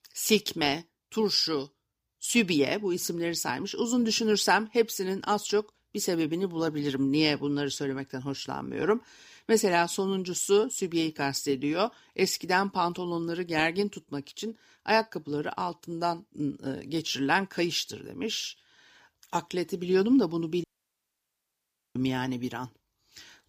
sikme, turşu, sübiye bu isimleri saymış. Uzun düşünürsem hepsinin az çok bir sebebini bulabilirim. Niye bunları söylemekten hoşlanmıyorum. Mesela sonuncusu sübiyeyi kastediyor. Eskiden pantolonları gergin tutmak için ayakkabıları altından geçirilen kayıştır demiş. Akleti biliyordum da bunu bilmiyordum. düşündüm yani bir an.